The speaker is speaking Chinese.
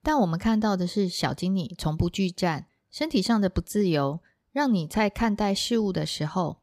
但我们看到的是，小金你从不拒战，身体上的不自由让你在看待事物的时候